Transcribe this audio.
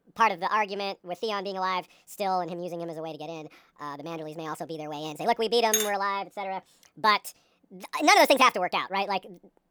part of the argument with theon being alive still and him using him as a way to get in uh, the Manderleys may also be their way in. Say, look, we beat them. We're alive, etc. But th- none of those things have to work out, right? Like th-